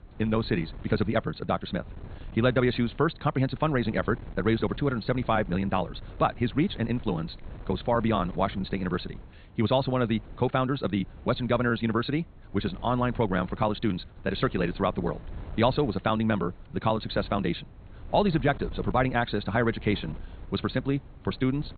in those cities because of the efforts of Dr. Smith. He led WSU's first comprehensive fundraising effort that raised over $275 million. But his reach and influence goes far beyond Washington State University. He was also one of the co-founders of the Western Governors University which is an online program for college students that is circulated throughout the world he also was a founding member of the college success foundation all these objectives of providing access to higher education was for simply for students